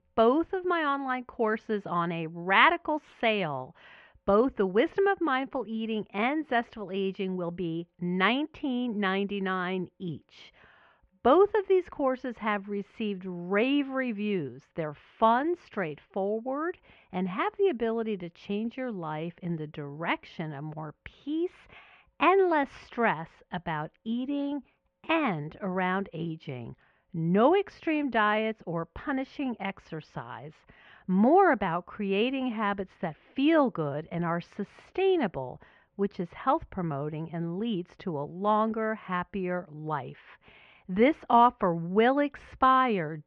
both of my online courses on a radical sale. Both The Wisdom of Mindful Eating and Zestful Aging will be $19.99 each. Both of these courses have received rave reviews. They're fun, straightforward, and have the ability to change your life in the direction of more peace and less stress about eating and around aging. No extreme diets or punishing exercise. More about creating habits that feel good and are sustainable. Which is health promoting and leads to a longer, happier life. This offer will expire